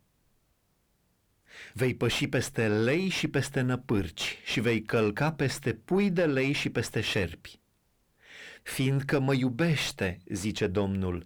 Vei păși peste lei și peste năpârci și vei călca peste pui de lei și peste șerpi. că mă iubește, zice Domnul,